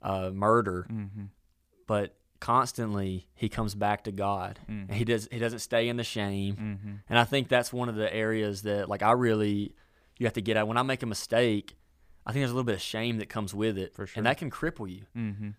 murder. Mm-hmm. But constantly he comes back to God. Mm-hmm. And he does. He doesn't stay in the shame. Mm-hmm. And I think that's one of the areas that, like, I really you have to get out when i make a mistake i think there's a little bit of shame that comes with it For sure. and that can cripple you mm-hmm.